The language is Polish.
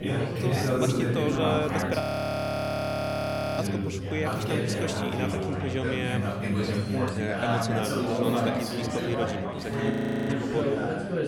no to właśnie to że desperacko poszukuje jakiejś tam bliskości i na takim poziomie emocjonalnym to że ona tak jest blisko tej rodziny bo z jakiegoś powodu